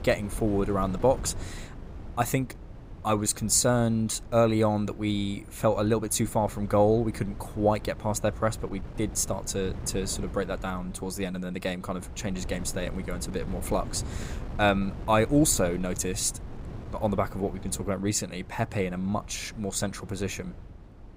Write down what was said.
getting forward around the box. I think I was concerned early on that we felt a little bit too far from goal. We couldn't quite get past their press, but we did start to to sort of break that down towards the end, and then the game kind of changes game state and we go into a bit more flux. Um, I also noticed but on the back of what we've been talking about recently, Pepe in a much more central position.